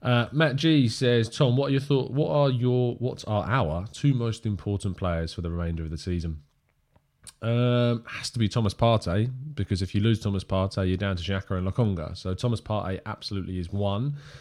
Uh, Matt G says, Tom, what are your thought? What are your what are our two most important players for the remainder of the season? Um, has to be Thomas Partey because if you lose Thomas Partey, you're down to Xhaka and Lokonga. So Thomas Partey absolutely is one.